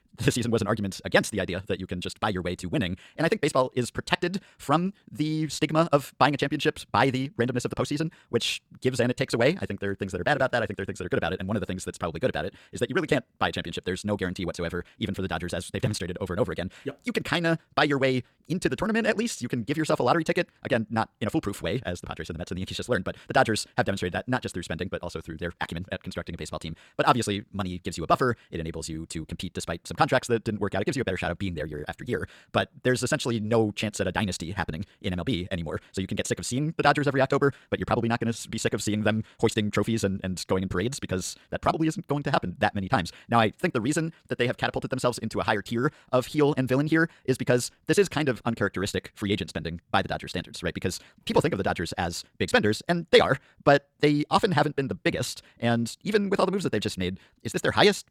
this season was an argument against the idea that you can just buy your way to winning. And I think baseball is protected from the stigma of buying a championship by the randomness of the postseason, which gives and it takes away. I think there are things that are bad yeah. about that. I think there are things that are good about it. And one of the things that's probably good about it is that you really can't. Buy a championship. There's no guarantee whatsoever, even for the Dodgers, as they've demonstrated over and over again. Yep. You can kind of buy your way into the tournament, at least. You can give yourself a lottery ticket. Again, not. In a foolproof way, as the Padres and the Mets and the Yankees just learned, but the Dodgers have demonstrated that not just through spending, but also through their acumen at constructing a baseball team. But obviously, money gives you a buffer, it enables you to compete despite some contracts that didn't work out, it gives you a better shot of being there year after year. But there's essentially no chance at a dynasty happening in MLB anymore. So you can get sick of seeing the Dodgers every October, but you're probably not going to be sick of seeing them hoisting trophies and, and going in parades because that probably isn't going to happen that many times. Now, I think the reason that they have catapulted themselves into a higher tier of heel and villain here is because. This is kind of uncharacteristic free agent spending by the Dodgers standards, right? Because people yeah. think of the Dodgers as big spenders, and they are, but they often haven't been the biggest. And even with all the moves that they've just made, is this their highest